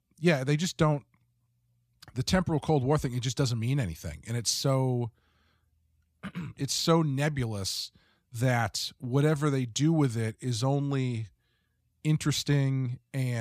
yeah they just don't the temporal cold war thing it just doesn't mean anything and it's so it's so nebulous that whatever they do with it is only interesting